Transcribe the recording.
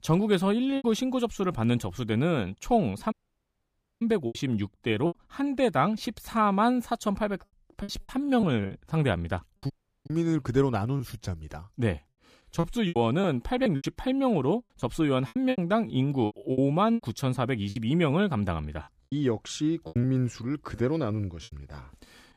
전국에서 119 신고 접수를 받는 접수대는 총 356대로 한 대당 14만 4,883명을 상대합니다. 국민을 그대로 나눈 숫자입니다. 네. 접수 요원은 868명으로 접수 요원 1명당 인구 59,422명을 감당합니다. 이 역시 국민 수를 그대로 나눈 것입니다.